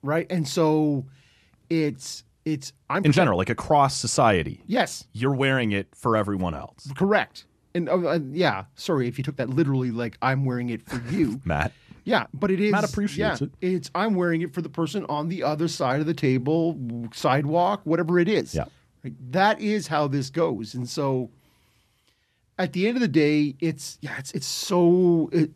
Right. And so it's, it's, I'm. In present- general, like across society. Yes. You're wearing it for everyone else. Correct. And uh, yeah, sorry if you took that literally, like I'm wearing it for you. Matt. Yeah, but it is, Matt appreciates yeah, it. it's, I'm wearing it for the person on the other side of the table, sidewalk, whatever it is. Yeah. Right? That is how this goes. And so at the end of the day, it's, yeah, it's, it's so, it,